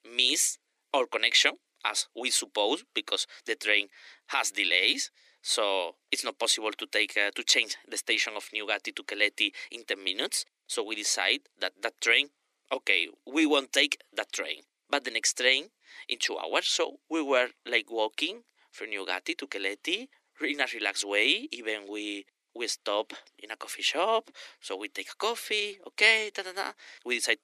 missed our connection as we suppose because the train has delays so it's not possible to take uh, to change the station of new gatti to keleti in 10 minutes so we decide that that train okay we won't take that train but the next train in two hours so we were like walking from new gatti to keleti in a relaxed way, even we we stop in a coffee shop, so we take a coffee. Okay, da, da, da. We decide